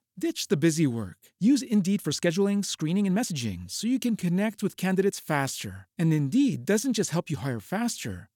Ditch the busy work. Use Indeed for scheduling, screening, and messaging so you can connect with candidates faster. And Indeed doesn't just help you hire faster.